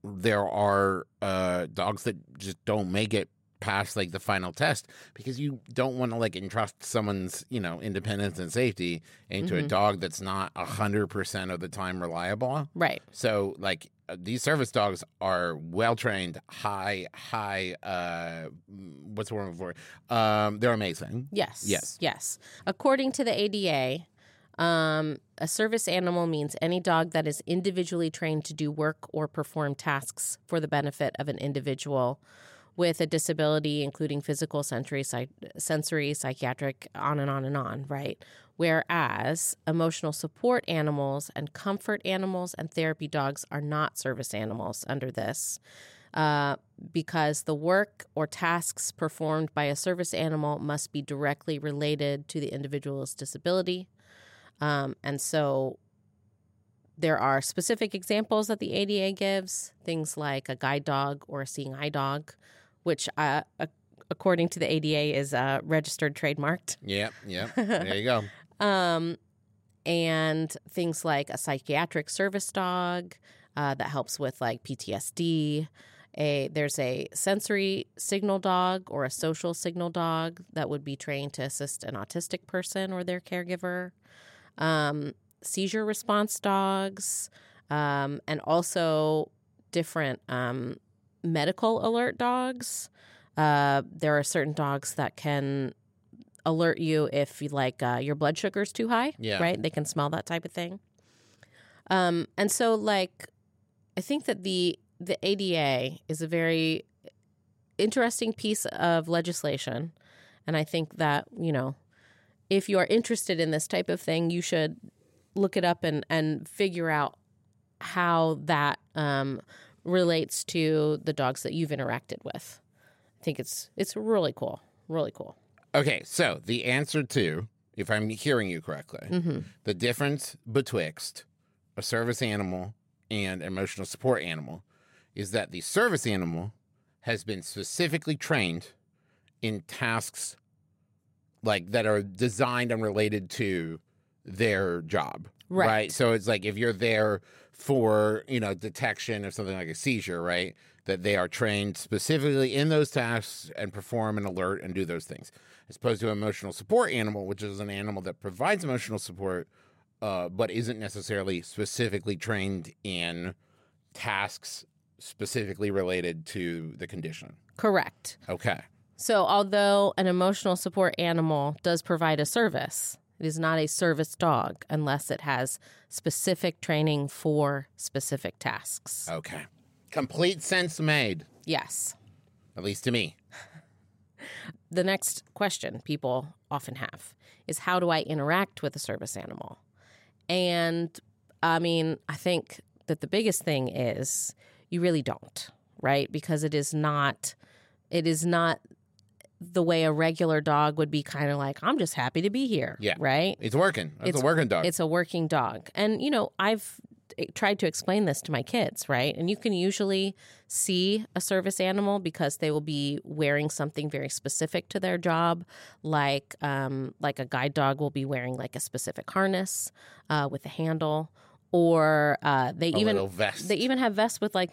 there are uh, dogs that just don't make it past like the final test because you don't want to like entrust someone's you know independence and safety into mm-hmm. a dog that's not 100% of the time reliable right so like these service dogs are well trained high high uh, what's the word for um they're amazing yes yes yes according to the ADA um, a service animal means any dog that is individually trained to do work or perform tasks for the benefit of an individual with a disability, including physical, sensory, psychiatric, on and on and on, right? Whereas emotional support animals and comfort animals and therapy dogs are not service animals under this uh, because the work or tasks performed by a service animal must be directly related to the individual's disability. Um, and so there are specific examples that the ADA gives, things like a guide dog or a seeing eye dog, which uh, according to the ADA is a registered trademarked. Yeah, yeah, there you go. um, and things like a psychiatric service dog uh, that helps with like PTSD. A, there's a sensory signal dog or a social signal dog that would be trained to assist an autistic person or their caregiver. Um, seizure response dogs um, and also different um, medical alert dogs uh, there are certain dogs that can alert you if you like uh, your blood sugar's too high yeah. right they can smell that type of thing um, and so like i think that the the ADA is a very interesting piece of legislation and i think that you know if you are interested in this type of thing, you should look it up and, and figure out how that um, relates to the dogs that you've interacted with. I think it's it's really cool, really cool. Okay, so the answer to, if I'm hearing you correctly, mm-hmm. the difference betwixt a service animal and emotional support animal is that the service animal has been specifically trained in tasks like that are designed and related to their job right. right so it's like if you're there for you know detection of something like a seizure right that they are trained specifically in those tasks and perform an alert and do those things as opposed to an emotional support animal which is an animal that provides emotional support uh, but isn't necessarily specifically trained in tasks specifically related to the condition correct okay so although an emotional support animal does provide a service, it is not a service dog unless it has specific training for specific tasks. Okay. Complete sense made. Yes. At least to me. the next question people often have is how do I interact with a service animal? And I mean, I think that the biggest thing is you really don't, right? Because it is not it is not the way a regular dog would be kind of like, I'm just happy to be here. Yeah. Right. It's working. That's it's a working dog. It's a working dog. And you know, I've t- tried to explain this to my kids. Right. And you can usually see a service animal because they will be wearing something very specific to their job. Like, um, like a guide dog will be wearing like a specific harness, uh, with a handle or, uh, they a even, vest. they even have vests with